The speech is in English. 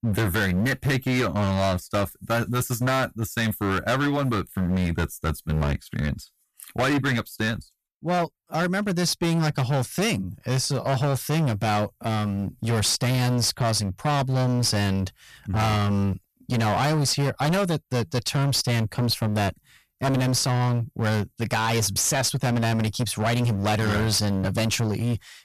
They're very nitpicky on a lot of stuff. Th- this is not the same for everyone, but for me, that's that's been my experience. Why do you bring up stands? Well. I remember this being like a whole thing. This is a whole thing about um, your stands causing problems, and mm-hmm. um, you know, I always hear. I know that the the term stand comes from that Eminem song, where the guy is obsessed with Eminem and he keeps writing him letters, right. and eventually,